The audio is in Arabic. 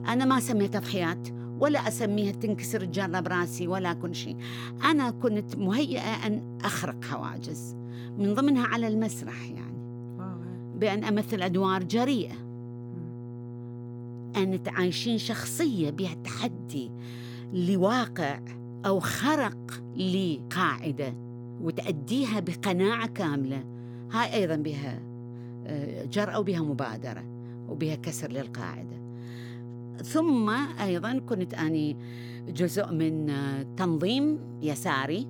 ما سميت حياتي ولا اسميها تنكسر تجر راسي ولا كل شيء. انا كنت مهيئه ان اخرق حواجز من ضمنها على المسرح يعني. أوه. بان امثل ادوار جريئه. ان تعيشين شخصيه بها تحدي لواقع او خرق لقاعده وتاديها بقناعه كامله، هاي ايضا بها جراه وبها مبادره وبها كسر للقاعده. ثم ايضا كنت اني جزء من تنظيم يساري